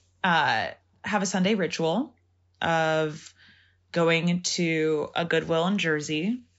have a Sunday ritual of going to a Goodwill in Jersey